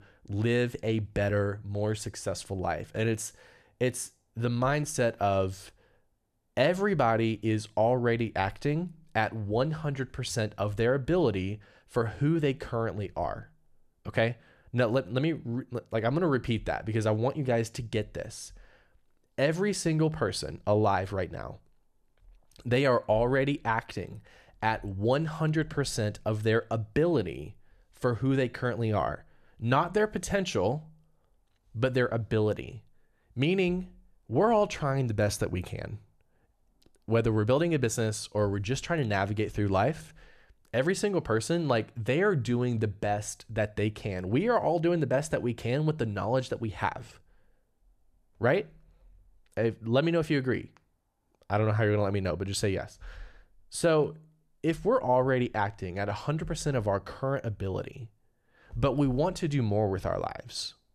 Live a better, more successful life. And it's, it's the mindset of everybody is already acting at 100% of their ability for who they currently are. Okay. Now, let, let me, like, I'm going to repeat that because I want you guys to get this. Every single person alive right now, they are already acting at 100% of their ability for who they currently are. Not their potential, but their ability. Meaning, we're all trying the best that we can. Whether we're building a business or we're just trying to navigate through life, every single person, like they are doing the best that they can. We are all doing the best that we can with the knowledge that we have, right? If, let me know if you agree. I don't know how you're gonna let me know, but just say yes. So if we're already acting at 100% of our current ability, but we want to do more with our lives.